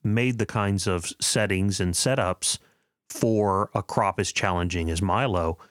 made the kinds of settings and setups for a crop as challenging as milo